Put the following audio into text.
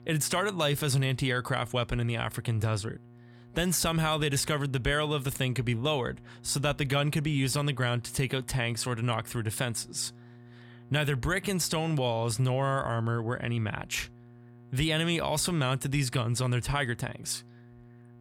It had started life as an anti aircraft weapon in the African desert. Then somehow they discovered the barrel of the thing could be lowered so that the gun could be used on the ground to take out tanks or to knock through defenses. Neither brick and stone walls nor our armor were any match. The enemy also mounted these guns on their Tiger tanks.